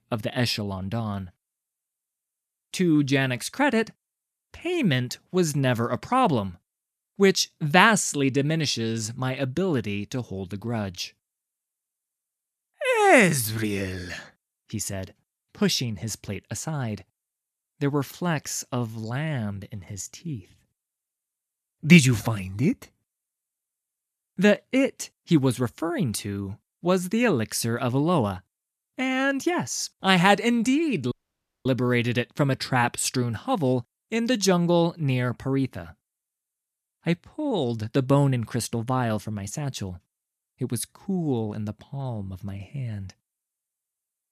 of the echelon don to janek's credit payment was never a problem which vastly diminishes my ability to hold the grudge. Ezreal, he said pushing his plate aside there were flecks of lamb in his teeth did you find it the it he was referring to was the elixir of aloa. And yes, I had indeed liberated it from a trap strewn hovel in the jungle near Paritha. I pulled the bone and crystal vial from my satchel. It was cool in the palm of my hand.